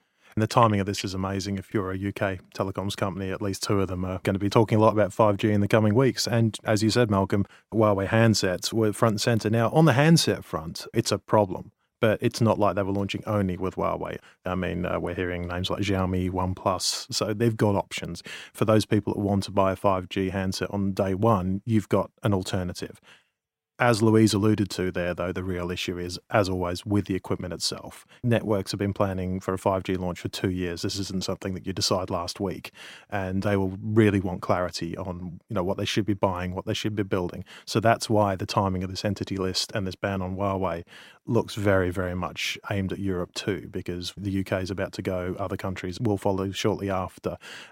And the timing of this is amazing. If you're a UK telecoms company, at least two of them are going to be talking a lot about 5G in the coming weeks. And as you said, Malcolm, Huawei handsets were front and center. Now, on the handset front, it's a problem, but it's not like they were launching only with Huawei. I mean, uh, we're hearing names like Xiaomi, OnePlus. So they've got options. For those people that want to buy a 5G handset on day one, you've got an alternative. As Louise alluded to there though, the real issue is, as always, with the equipment itself. Networks have been planning for a 5G launch for two years. This isn't something that you decide last week. And they will really want clarity on you know what they should be buying, what they should be building. So that's why the timing of this entity list and this ban on Huawei Looks very, very much aimed at Europe too, because the UK is about to go, other countries will follow shortly after.